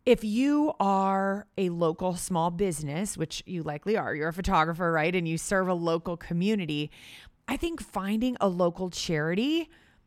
if you are a local small business, which you likely are, you're a photographer, right? And you serve a local community, I think finding a local charity.